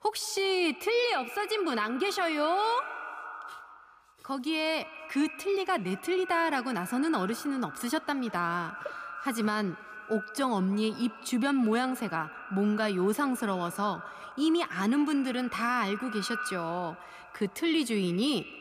혹시 틀리 없어진 분안 계셔요? 거기에 그 틀리가 내네 틀리다라고 나서는 어르신은 없으셨답니다. 하지만 옥정 엄니의 입 주변 모양새가 뭔가 요상스러워서 이미 아는 분들은 다 알고 계셨죠. 그 틀리 주인이